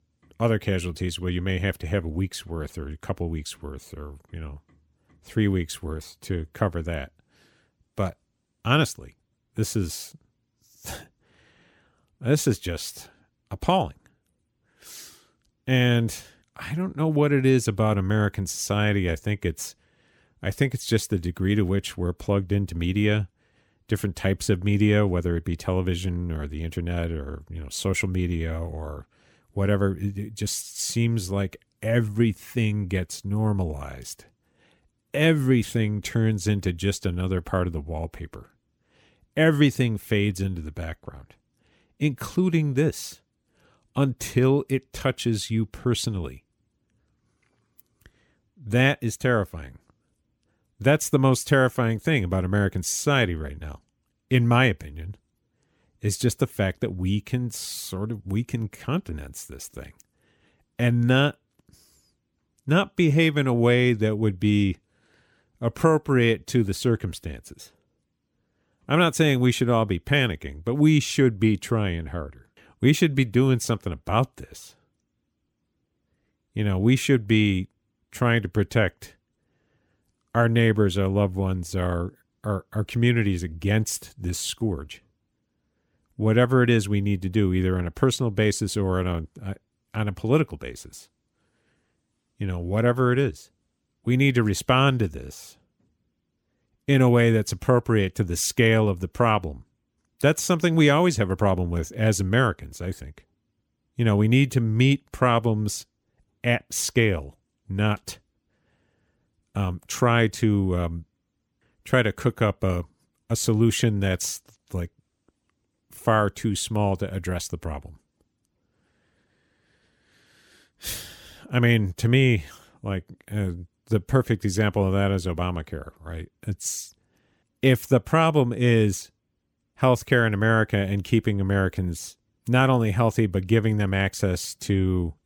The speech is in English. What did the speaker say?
other casualties where well, you may have to have a week's worth or a couple of weeks worth or you know three weeks worth to cover that but honestly this is this is just appalling and i don't know what it is about american society i think it's i think it's just the degree to which we're plugged into media different types of media whether it be television or the internet or you know social media or Whatever, it just seems like everything gets normalized. Everything turns into just another part of the wallpaper. Everything fades into the background, including this, until it touches you personally. That is terrifying. That's the most terrifying thing about American society right now, in my opinion it's just the fact that we can sort of we can countenance this thing and not not behave in a way that would be appropriate to the circumstances i'm not saying we should all be panicking but we should be trying harder we should be doing something about this you know we should be trying to protect our neighbors our loved ones our our, our communities against this scourge whatever it is we need to do either on a personal basis or on a, on a political basis you know whatever it is we need to respond to this in a way that's appropriate to the scale of the problem that's something we always have a problem with as americans i think you know we need to meet problems at scale not um, try to um, try to cook up a, a solution that's Far too small to address the problem. I mean, to me, like uh, the perfect example of that is Obamacare, right? It's if the problem is healthcare in America and keeping Americans not only healthy, but giving them access to,